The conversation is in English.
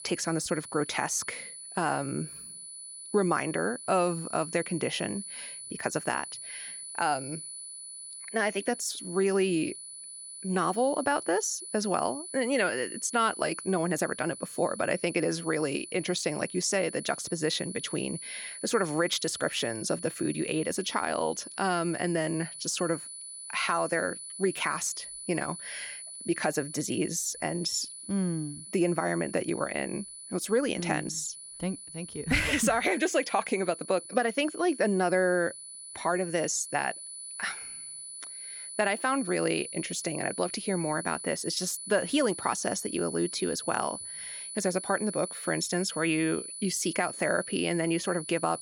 takes on this sort of grotesque um, reminder of of their condition because of that. Um, now I think that's really novel about this as well and you know it's not like no one has ever done it before but i think it is really interesting like you say the juxtaposition between the sort of rich descriptions of the food you ate as a child um and then just sort of how they're recast you know because of disease and mm. the environment that you were in it was really intense mm. thank thank you sorry i'm just like talking about the book but i think like another part of this that that i found really interesting and i'd love to hear more about this is just the healing process that you allude to as well because there's a part in the book for instance where you you seek out therapy and then you sort of give up